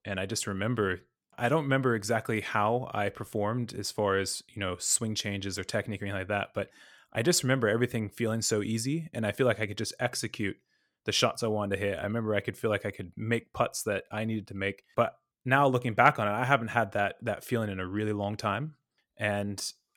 and i just remember I don't remember exactly how I performed, as far as you know, swing changes or technique or anything like that. But I just remember everything feeling so easy, and I feel like I could just execute the shots I wanted to hit. I remember I could feel like I could make putts that I needed to make. But now, looking back on it, I haven't had that that feeling in a really long time. And